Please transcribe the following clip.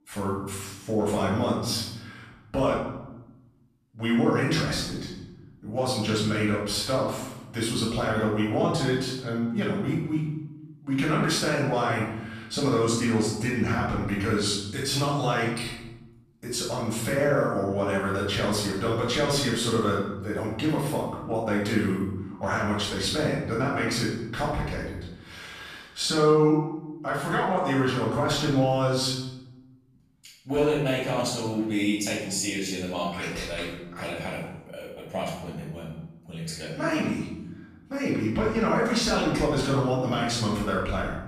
for four or five months, but we were interested. It wasn't just made up stuff. This was a player that we wanted, and you know we we we can understand why some of those deals didn't happen because it's not like. It's unfair or whatever that Chelsea have done, but Chelsea have sort of a—they don't give a fuck what they do or how much they spend, and that makes it complicated. So I've forgotten what the original question was. Will well, it make Arsenal be taken seriously in the market that they kind I, of had a, a price point they weren't willing to go? Maybe, meet. maybe. But you know, every selling club is going to want the maximum for their player,